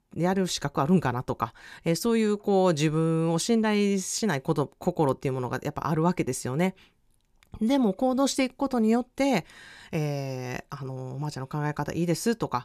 やる資格あるんかなとか、えー、そういうこう、自分を信頼しないこと、心っていうものがやっぱあるわけですよね。でも行動していくことによって、えー、あの、お、ま、ば、あ、ちゃんの考え方いいですとか